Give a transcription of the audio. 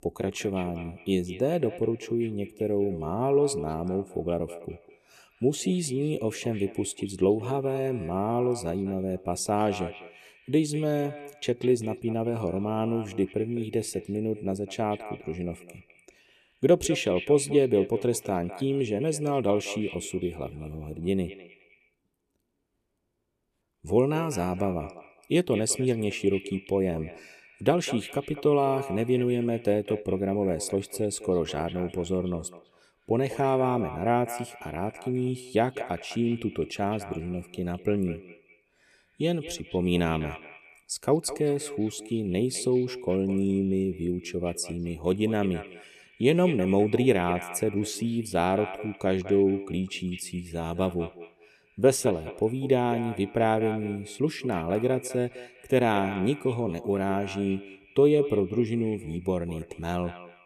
pokračování. I zde doporučuji některou málo známou fogarovku. Musí z ní ovšem vypustit zdlouhavé, málo zajímavé pasáže. Když jsme četli z napínavého románu vždy prvních deset minut na začátku družinovky. Kdo přišel pozdě, byl potrestán tím, že neznal další osudy hlavního hrdiny. Volná zábava. Je to nesmírně široký pojem. V dalších kapitolách nevěnujeme této programové složce skoro žádnou pozornost. Ponecháváme na rádcích a rádkyních, jak a čím tuto část družinovky naplní. Jen připomínáme. Skautské schůzky nejsou školními vyučovacími hodinami. Jenom nemoudrý rádce dusí v zárodku každou klíčící zábavu. Veselé povídání, vyprávění, slušná legrace, která nikoho neuráží, to je pro družinu výborný tmel.